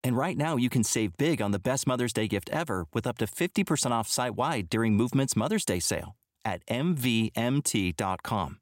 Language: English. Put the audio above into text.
And right now, you can save big on the best Mother's Day gift ever with up to 50% off site wide during Movement's Mother's Day sale at MVMT.com.